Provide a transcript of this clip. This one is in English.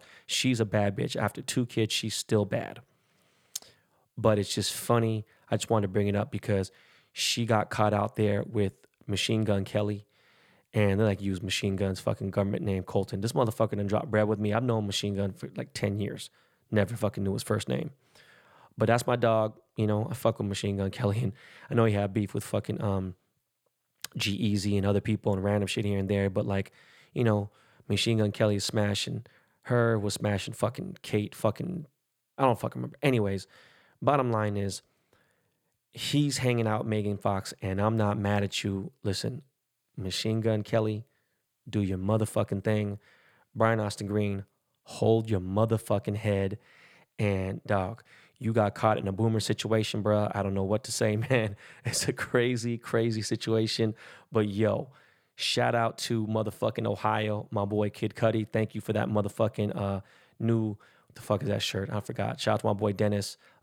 She's a bad bitch. After two kids, she's still bad. But it's just funny. I just wanted to bring it up because she got caught out there with Machine Gun Kelly. And They like use machine guns, fucking government name Colton. This motherfucker done drop bread with me. I've known Machine Gun for like 10 years. Never fucking knew his first name. But that's my dog. You know, a fuck with Machine Gun Kelly. And I know he had beef with fucking um, G Easy and other people and random shit here and there. But like, you know, Machine Gun Kelly is smashing her, was smashing fucking Kate, fucking. I don't fucking remember. Anyways, bottom line is he's hanging out with Megan Fox, and I'm not mad at you. Listen, Machine Gun Kelly, do your motherfucking thing. Brian Austin Green, hold your motherfucking head. And, dog, you got caught in a boomer situation, bro. I don't know what to say, man. It's a crazy, crazy situation. But, yo, shout out to motherfucking Ohio, my boy Kid Cuddy. Thank you for that motherfucking uh, new, what the fuck is that shirt? I forgot. Shout out to my boy Dennis.